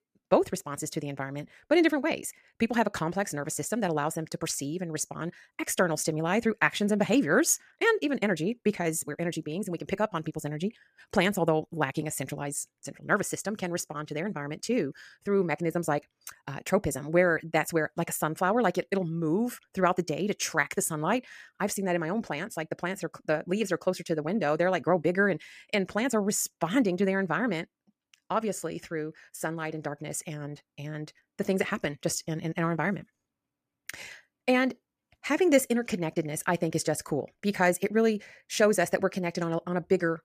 both responses to the environment but in different ways people have a complex nervous system that allows them to perceive and respond external stimuli through actions and behaviors and even energy because we're energy beings and we can pick up on people's energy plants although lacking a centralized central nervous system can respond to their environment too through mechanisms like uh, tropism where that's where like a sunflower like it it'll move throughout the day to track the sunlight i've seen that in my own plants like the plants are the leaves are closer to the window they're like grow bigger and and plants are responding to their environment obviously through sunlight and darkness and and the things that happen just in in, in our environment and Having this interconnectedness, I think is just cool because it really shows us that we're connected on a on a bigger